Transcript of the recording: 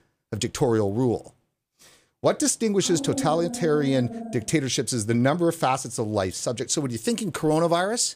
of dictatorial rule. What distinguishes totalitarian dictatorships is the number of facets of life subject. So, when you're thinking coronavirus,